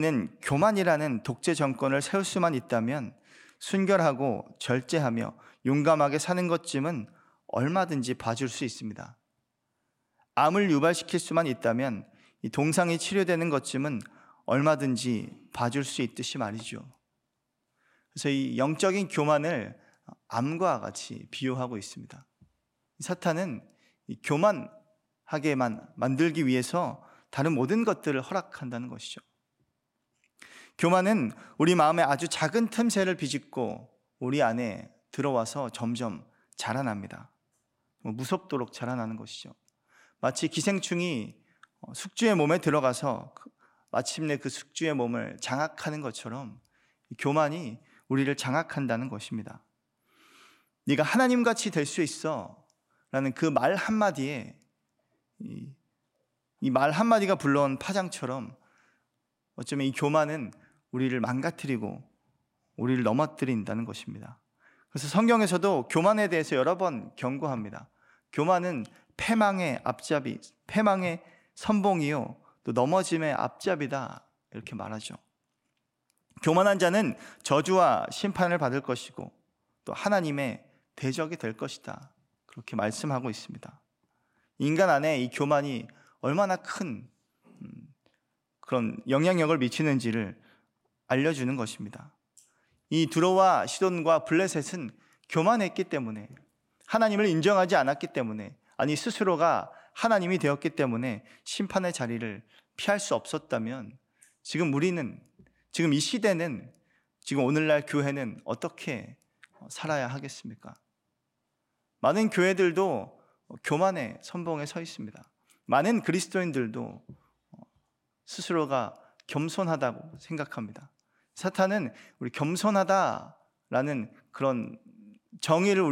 교만이라는 독재 정권을 세울 수만 있다면 순결하고 절제하며 용감하게 사는 것쯤은 얼마든지 봐줄 수 있습니다. 암을 유발시킬 수만 있다면 이 동상이 치료되는 것쯤은 얼마든지 봐줄 수 있듯이 말이죠. 그래서 이 영적인 교만을 암과 같이 비유하고 있습니다. 사탄은 교만하게만 만들기 위해서 다른 모든 것들을 허락한다는 것이죠. 교만은 우리 마음의 아주 작은 틈새를 비집고 우리 안에 들어와서 점점 자라납니다. 무섭도록 자라나는 것이죠. 마치 기생충이 숙주의 몸에 들어가서 마침내 그 숙주의 몸을 장악하는 것처럼 교만이 우리를 장악한다는 것입니다. 네가 하나님같이 될수 있어 라는 그말 한마디에 이말 한마디가 불러온 파장처럼 어쩌면 이 교만은. 우리를 망가뜨리고, 우리를 넘어뜨린다는 것입니다. 그래서 성경에서도 교만에 대해서 여러 번 경고합니다. 교만은 폐망의 앞잡이, 폐망의 선봉이요, 또 넘어짐의 앞잡이다. 이렇게 말하죠. 교만한 자는 저주와 심판을 받을 것이고, 또 하나님의 대적이 될 것이다. 그렇게 말씀하고 있습니다. 인간 안에 이 교만이 얼마나 큰, 음, 그런 영향력을 미치는지를 알려주는 것입니다. 이 두로와 시돈과 블레셋은 교만했기 때문에, 하나님을 인정하지 않았기 때문에, 아니, 스스로가 하나님이 되었기 때문에, 심판의 자리를 피할 수 없었다면, 지금 우리는, 지금 이 시대는, 지금 오늘날 교회는 어떻게 살아야 하겠습니까? 많은 교회들도 교만의 선봉에 서 있습니다. 많은 그리스도인들도 스스로가 겸손하다고 생각합니다. 사탄은 우리 겸손하다라는 그런 정의를